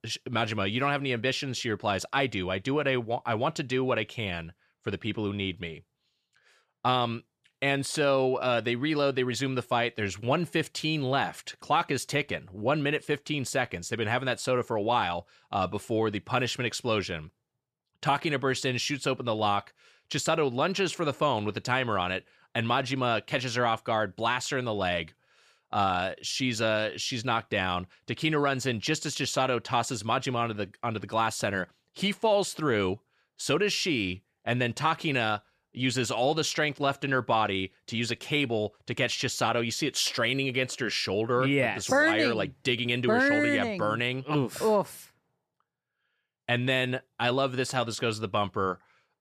Majima. You don't have any ambitions." She replies, "I do. I do what I want. I want to do what I can for the people who need me." Um, and so uh, they reload. They resume the fight. There's one fifteen left. Clock is ticking. One minute fifteen seconds. They've been having that soda for a while uh, before the punishment explosion. Talking to burst in, shoots open the lock. Chisato lunges for the phone with the timer on it. And Majima catches her off guard, blasts her in the leg. Uh, she's uh, she's knocked down. Takina runs in just as Chisato tosses Majima onto the onto the glass center. He falls through, so does she, and then Takina uses all the strength left in her body to use a cable to catch Chisato. You see it straining against her shoulder. Yeah. This burning. wire like digging into burning. her shoulder, yeah, burning. Oof. Oof. And then I love this how this goes to the bumper.